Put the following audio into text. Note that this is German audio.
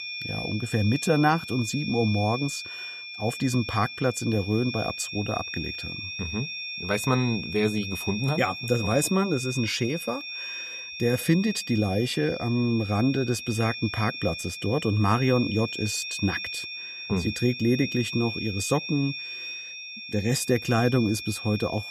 ja, ungefähr Mitternacht und 7 Uhr morgens auf diesem Parkplatz in der Rhön bei Absrode abgelegt haben. Mhm. Weiß man, wer sie gefunden hat? Ja, das weiß man. Das ist ein Schäfer. Der findet die Leiche am Rande des besagten Parkplatzes dort. Und Marion J ist nackt. Mhm. Sie trägt lediglich noch ihre Socken. Der Rest der Kleidung ist bis heute auch